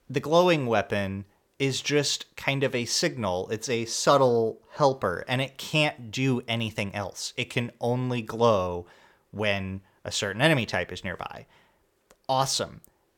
The glowing weapon is just kind of a signal, it's a subtle helper, and it can't do anything else. It can only glow when a certain enemy type is nearby. Awesome.